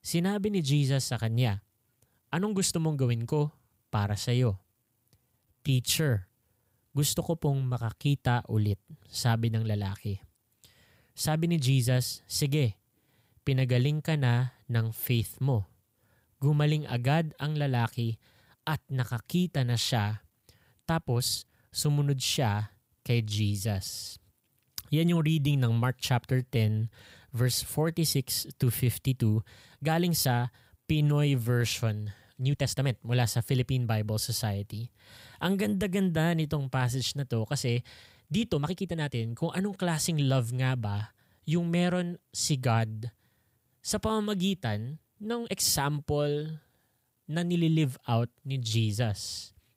Sinabi ni Jesus sa kanya, Anong gusto mong gawin ko para sa iyo? Teacher, gusto ko pong makakita ulit, sabi ng lalaki. Sabi ni Jesus, Sige, pinagaling ka na ng faith mo. Gumaling agad ang lalaki at nakakita na siya tapos, sumunod siya kay Jesus. Yan yung reading ng Mark chapter 10, verse 46 to 52, galing sa Pinoy version, New Testament, mula sa Philippine Bible Society. Ang ganda-ganda nitong passage na to kasi dito makikita natin kung anong klasing love nga ba yung meron si God sa pamamagitan ng example na nililive out ni Jesus